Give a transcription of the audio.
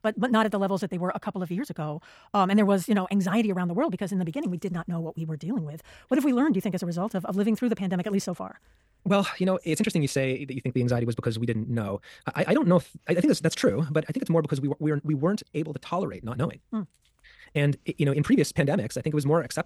but not at the levels that they were a couple of years ago. Um, and there was, you know, anxiety around the world because in the beginning we did not know what we were dealing with. What have we learned, do you think, as a result of, of living through the pandemic, at least so far? Well, you know, it's interesting you say that you think the anxiety was because we didn't know. I, I don't know if, I, I think that's, that's true, but I think it's more because we were, we, were, we weren't able to tolerate not knowing. Mm. And you know, in previous pandemics, I think it was more